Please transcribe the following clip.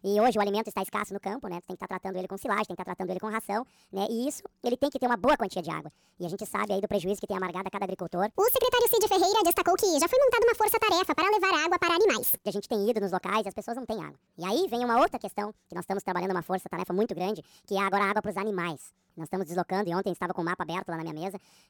E hoje o alimento está escasso no campo, né? tu tem que estar tá tratando ele com silagem, tem que estar tá tratando ele com ração. Né? E isso, ele tem que ter uma boa quantia de água. E a gente sabe aí do prejuízo que tem amargado a cada agricultor. O secretário Cid Ferreira destacou que já foi montada uma força-tarefa para levar água para animais. A gente tem ido nos locais e as pessoas não têm água. E aí vem uma outra questão que nós estamos trabalhando uma força-tarefa muito grande, que é agora a água para os animais. Nós estamos deslocando e ontem estava com o um mapa aberto lá na minha mesa.